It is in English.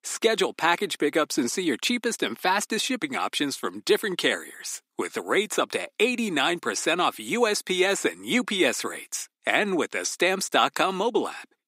Schedule package pickups and see your cheapest and fastest shipping options from different carriers. With rates up to 89% off USPS and UPS rates. And with the Stamps.com mobile app,